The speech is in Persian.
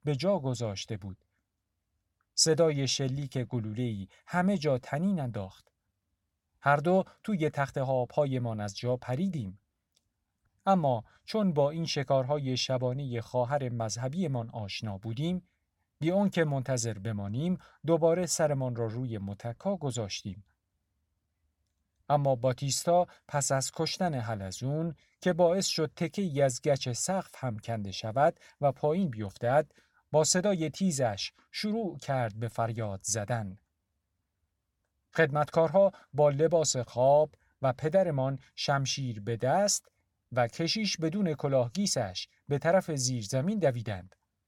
به جا گذاشته بود. صدای شلیک که ای همه جا تنین انداخت. هر دو توی تخت ها پایمان از جا پریدیم. اما چون با این شکارهای شبانی خواهر مذهبیمان آشنا بودیم، بی اون که منتظر بمانیم دوباره سرمان را روی متکا گذاشتیم. اما باتیستا پس از کشتن حلزون که باعث شد تکه یزگچ از گچ سقف هم کنده شود و پایین بیفتد با صدای تیزش شروع کرد به فریاد زدن. خدمتکارها با لباس خواب و پدرمان شمشیر به دست و کشیش بدون کلاهگیسش به طرف زیر زمین دویدند.